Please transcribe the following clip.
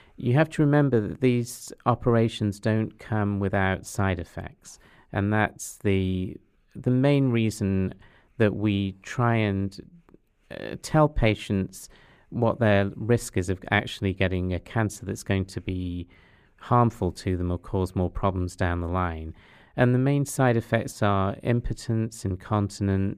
you have to remember that these operations don't come without side effects. And that's the, the main reason that we try and uh, tell patients what their risk is of actually getting a cancer that's going to be harmful to them or cause more problems down the line. And the main side effects are impotence,